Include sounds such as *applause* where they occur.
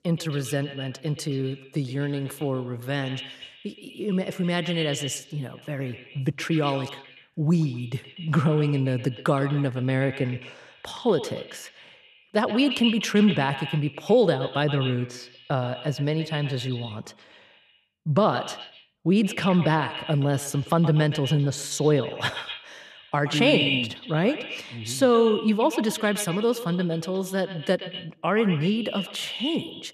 into resentment, into the yearning for revenge. If we imagine it as this, you know, very vitriolic weed growing in the, the garden of American politics. That weed can be trimmed back, it can be pulled out by the roots uh, as many times as you want. But weeds come back unless some fundamentals in the soil. *laughs* Are changed, mm-hmm. right? Mm-hmm. So you've also described some of those fundamentals that that are in need of change.